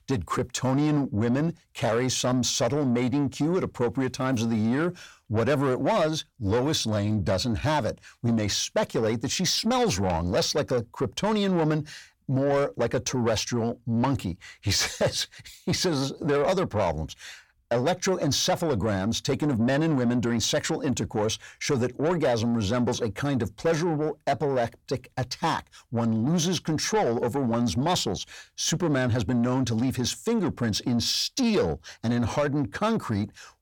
did Kryptonian women carry some subtle mating cue at appropriate times of the year? Whatever it was, Lois Lane doesn't have it. We may speculate that she smells wrong, less like a Kryptonian woman, more like a terrestrial monkey. He says he says there are other problems. Electroencephalograms taken of men and women during sexual intercourse show that orgasm resembles a kind of pleasurable epileptic attack. One loses control over one's muscles. Superman has been known to leave his fingerprints in steel and in hardened concrete.